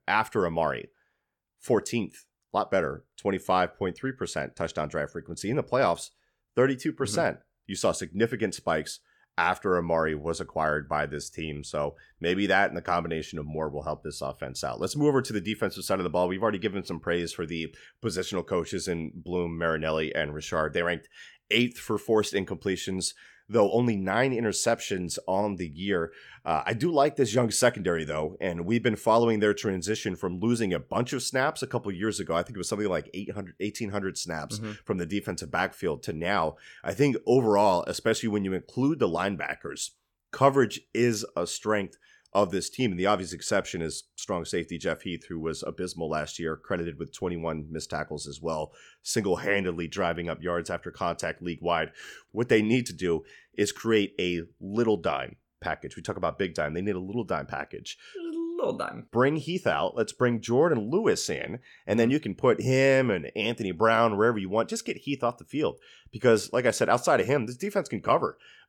After Amari, 14th. A lot better. 25.3% touchdown drive frequency. In the playoffs, 32%. Mm-hmm. You saw significant spikes. After Amari was acquired by this team. So maybe that and the combination of more will help this offense out. Let's move over to the defensive side of the ball. We've already given some praise for the positional coaches in Bloom, Marinelli, and Richard. They ranked eighth for forced incompletions. Though only nine interceptions on the year. Uh, I do like this young secondary, though, and we've been following their transition from losing a bunch of snaps a couple years ago. I think it was something like 800, 1,800 snaps mm-hmm. from the defensive backfield to now. I think overall, especially when you include the linebackers, coverage is a strength. Of this team. And the obvious exception is strong safety Jeff Heath, who was abysmal last year, credited with 21 missed tackles as well, single handedly driving up yards after contact league wide. What they need to do is create a little dime package. We talk about big dime, they need a little dime package. Little done. Bring Heath out. Let's bring Jordan Lewis in, and then you can put him and Anthony Brown wherever you want. Just get Heath off the field because, like I said, outside of him, this defense can cover.